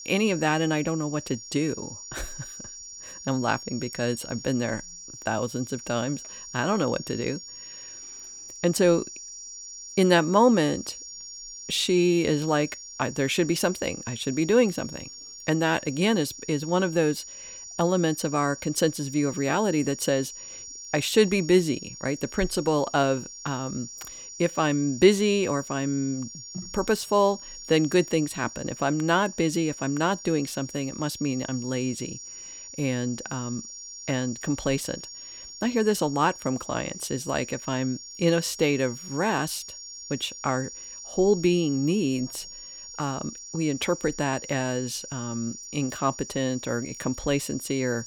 any of that, and I don't know what to do." I'm laughing because I've been there thousands of times. I don't know what to do, and so. In that moment, she is like, There should be something. I should be doing something. And that, again, is, is one of those elements of our consensus view of reality that says, I should be busy, right? The principle of um, if I'm busy or if I'm purposeful, then good things happen. If I'm not busy, if I'm not doing something, it must mean I'm lazy and, um, and complacent. I hear this a lot from clients is like, if I'm in a state of rest, which our whole being needs, um, we interpret that as um, incompetent or complacency or